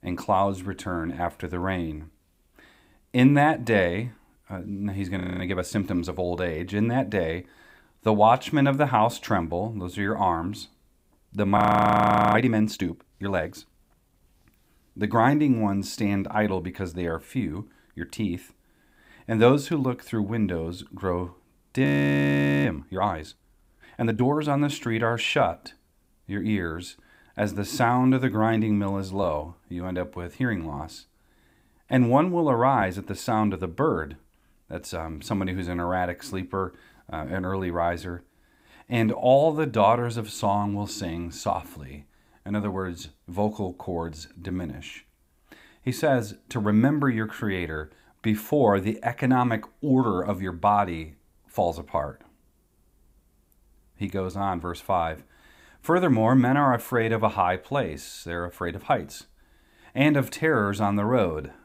and clouds return after the rain in that day uh, he's going to give us symptoms of old age in that day. The watchmen of the house tremble, those are your arms. The mighty men stoop, your legs. The grinding ones stand idle because they are few, your teeth. And those who look through windows grow dim, your eyes. And the doors on the street are shut, your ears, as the sound of the grinding mill is low, you end up with hearing loss. And one will arise at the sound of the bird, that's um, somebody who's an erratic sleeper. Uh, an early riser, and all the daughters of song will sing softly. In other words, vocal cords diminish. He says, to remember your Creator before the economic order of your body falls apart. He goes on, verse 5 Furthermore, men are afraid of a high place, they're afraid of heights, and of terrors on the road.